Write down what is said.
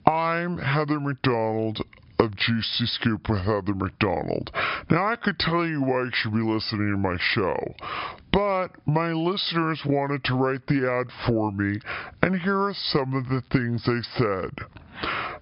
I'm Heather McDonald of Juicy Scoop with Heather McDonald. Now, I could tell you why you should be listening to my show, but my listeners wanted to write the ad for me, and here are some of the things they said.